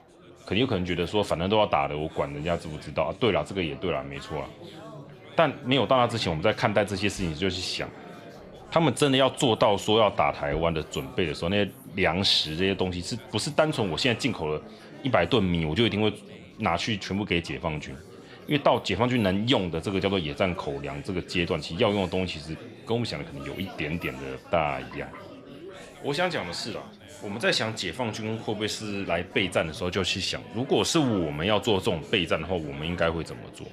，可能有可能觉得说，反正都要打的，我管人家知不知道啊？对了，这个也对了，没错啦。但没有到那之前，我们在看待这些事情，就去想。他们真的要做到说要打台湾的准备的时候，那些粮食这些东西是不是单纯？我现在进口了一百吨米，我就一定会拿去全部给解放军，因为到解放军能用的这个叫做野战口粮这个阶段，其实要用的东西其实跟我们想的可能有一点点的大一样。嗯、我想讲的是啊，我们在想解放军会不会是来备战的时候就去想，如果是我们要做这种备战的话，我们应该会怎么做